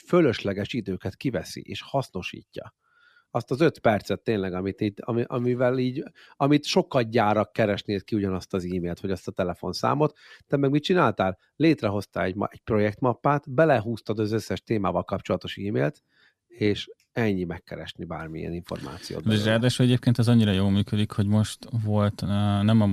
fölösleges időket kiveszi, és hasznosítja azt az öt percet tényleg, amit itt, ami, amivel így, amit sokat gyárak keresnéd ki ugyanazt az e-mailt, vagy azt a telefonszámot, te meg mit csináltál? Létrehoztál egy, ma, egy projektmappát, belehúztad az összes témával kapcsolatos e-mailt, és ennyi megkeresni bármilyen információt. És ráadásul egyébként ez annyira jól működik, hogy most volt nem a